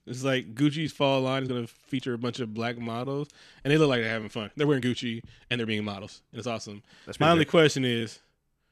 it's like Gucci's fall line is going to feature a bunch of black models and they look like they're having fun. They're wearing Gucci and they're being models and it's awesome. That's My different. only question is